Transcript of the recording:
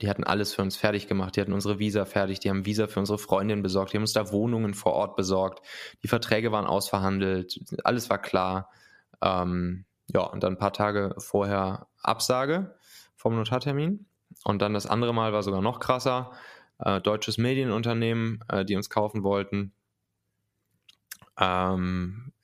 Die hatten alles für uns fertig gemacht. Die hatten unsere Visa fertig. Die haben Visa für unsere Freundin besorgt. Die haben uns da Wohnungen vor Ort besorgt. Die Verträge waren ausverhandelt. Alles war klar. Ähm, ja, und dann ein paar Tage vorher Absage vom Notartermin. Und dann das andere Mal war sogar noch krasser. Äh, deutsches Medienunternehmen, äh, die uns kaufen wollten. Ähm,